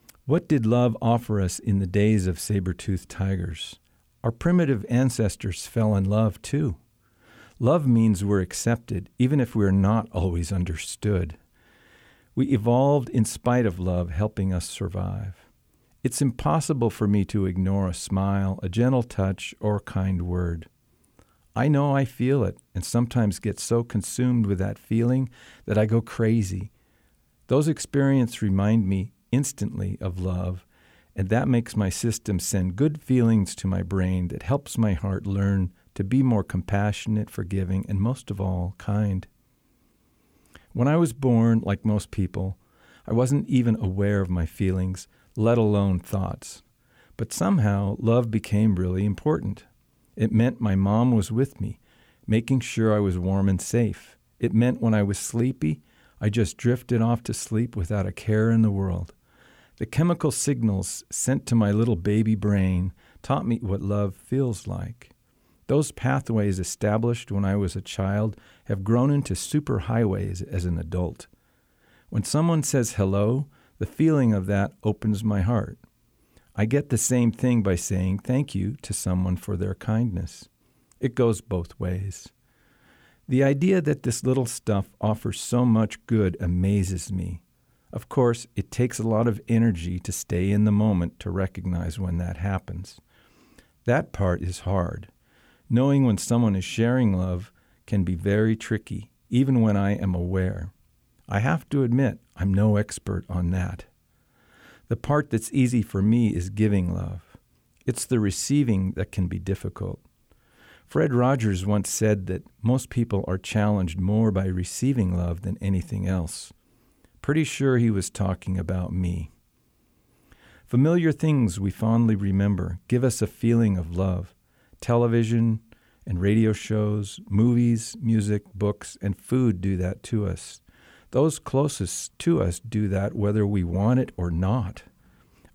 What did love offer us in the days of saber toothed tigers? Our primitive ancestors fell in love, too. Love means we're accepted, even if we're not always understood. We evolved in spite of love helping us survive. It's impossible for me to ignore a smile, a gentle touch, or a kind word. I know I feel it, and sometimes get so consumed with that feeling that I go crazy. Those experiences remind me instantly of love, and that makes my system send good feelings to my brain that helps my heart learn to be more compassionate, forgiving, and most of all, kind. When I was born, like most people, I wasn't even aware of my feelings. Let alone thoughts. But somehow, love became really important. It meant my mom was with me, making sure I was warm and safe. It meant when I was sleepy, I just drifted off to sleep without a care in the world. The chemical signals sent to my little baby brain taught me what love feels like. Those pathways established when I was a child have grown into super highways as an adult. When someone says hello, the feeling of that opens my heart. I get the same thing by saying thank you to someone for their kindness. It goes both ways. The idea that this little stuff offers so much good amazes me. Of course, it takes a lot of energy to stay in the moment to recognize when that happens. That part is hard. Knowing when someone is sharing love can be very tricky, even when I am aware. I have to admit, I'm no expert on that. The part that's easy for me is giving love. It's the receiving that can be difficult. Fred Rogers once said that most people are challenged more by receiving love than anything else. Pretty sure he was talking about me. Familiar things we fondly remember give us a feeling of love. Television and radio shows, movies, music, books, and food do that to us. Those closest to us do that whether we want it or not.